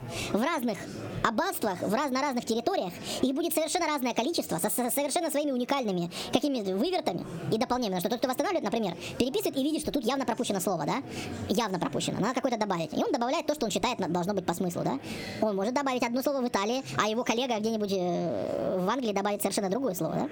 в разных аббатствах, в разно разных территориях, их будет совершенно разное количество со, со, со совершенно своими уникальными какими вывертами и дополнительно, что тот, кто восстанавливает, например, переписывает и видит, что тут явно пропущено слово да явно пропущено, надо какое-то добавить, и он добавляет то, что он считает должно быть по смыслу, да? Он может добавить одно слово в Италии, а его коллега где-нибудь в Англии добавит совершенно другое слово, да?